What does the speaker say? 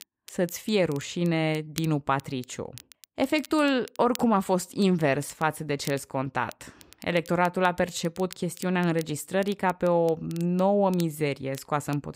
să-ți fie rușine, Dinu Patriciu. Efectul oricum a fost invers față de cel scontat. Electoratul a perceput chestiunea înregistrării ca pe o nouă mizerie scoasă